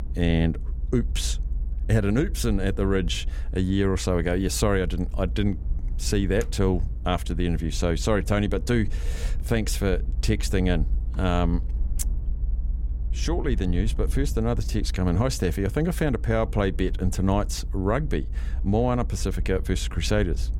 and oops. He had an oops in at the ridge a year or so ago. Yeah, sorry I didn't I didn't See that till after the interview. So sorry, Tony, but do thanks for texting in. Um, shortly, the news, but first, another text come in. Hi, Staffy. I think I found a power play bet in tonight's rugby Moana Pacifica versus Crusaders.